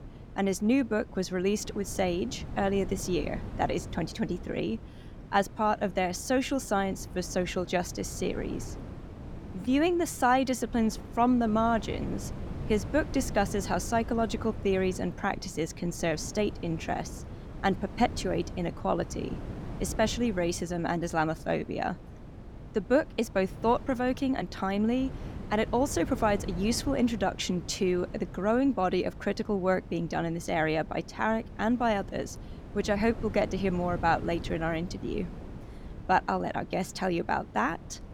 And his new book was released with SAGE earlier this year, that is 2023, as part of their Social Science for Social Justice series. Viewing the Psy disciplines from the margins, his book discusses how psychological theories and practices can serve state interests and perpetuate inequality, especially racism and Islamophobia. The book is both thought provoking and timely. And it also provides a useful introduction to the growing body of critical work being done in this area by Tarek and by others, which I hope we'll get to hear more about later in our interview. But I'll let our guest tell you about that.